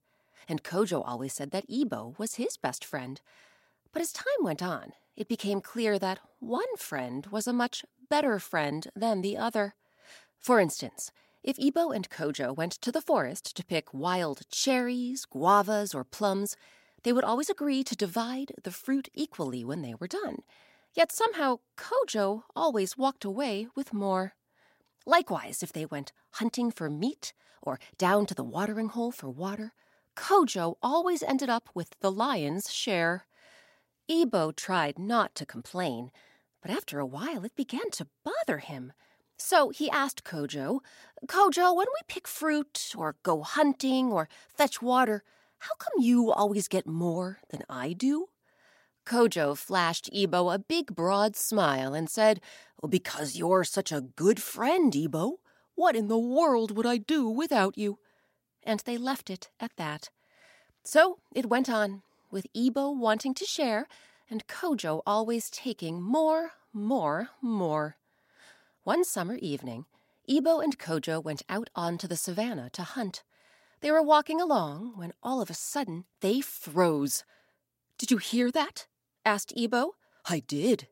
and Kojo always said that Ebo was his best friend. But as time went on, it became clear that one friend was a much better friend than the other. For instance, if Ebo and Kojo went to the forest to pick wild cherries, guavas, or plums, they would always agree to divide the fruit equally when they were done. Yet somehow, Kojo always walked away with more. Likewise, if they went hunting for meat or down to the watering hole for water, Kojo always ended up with the lion's share. Ebo tried not to complain, but after a while it began to bother him. So he asked Kojo, Kojo, when we pick fruit, or go hunting, or fetch water, how come you always get more than I do? Kojo flashed Ebo a big, broad smile and said, well, Because you're such a good friend, Ebo. What in the world would I do without you? And they left it at that. So it went on, with Ebo wanting to share and Kojo always taking more, more, more. One summer evening, Ebo and Kojo went out onto the savannah to hunt they were walking along when all of a sudden they froze did you hear that asked ebo i did